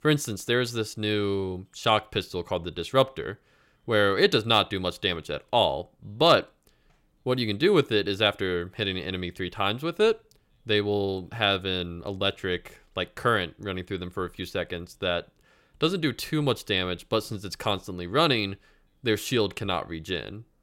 instance, there's this new shock pistol called the Disruptor where it does not do much damage at all, but what you can do with it is after hitting an enemy 3 times with it, they will have an electric like current running through them for a few seconds that doesn't do too much damage, but since it's constantly running, their shield cannot regen.